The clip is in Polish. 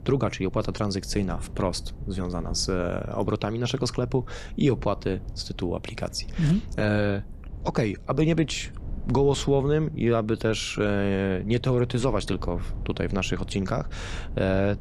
Druga, czyli opłata tranzykcyjna wprost związana z e, obrotami naszego sklepu i opłaty z tytułu aplikacji. Mhm. E, ok, aby nie być. Gołosłownym, i aby też nie teoretyzować, tylko tutaj w naszych odcinkach,